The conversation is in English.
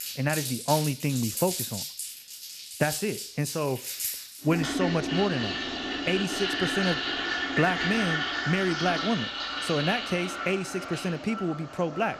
and that is the only thing we focus on. That's it. And so, when it's so much more than that, 86% of black men. Marry black women. So, in that case, 86% of people will be pro black.